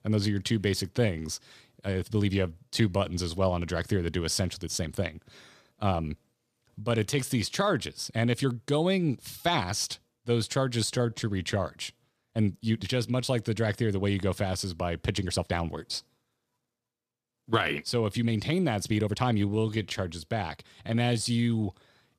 And those are your two basic things. I believe you have two buttons as well on a drag theater that do essentially the same thing. Um but it takes these charges. And if you're going fast, those charges start to recharge. And you just much like the drag theor, the way you go fast is by pitching yourself downwards right so if you maintain that speed over time you will get charges back and as you